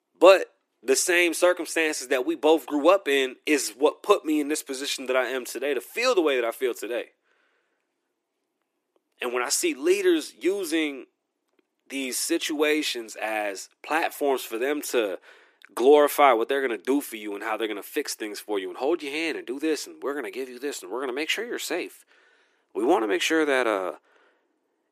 But the same circumstances that we both grew up in is what put me in this position that I am today to feel the way that I feel today. And when I see leaders using these situations as platforms for them to glorify what they're going to do for you and how they're going to fix things for you and hold your hand and do this, and we're going to give you this, and we're going to make sure you're safe. We want to make sure that uh,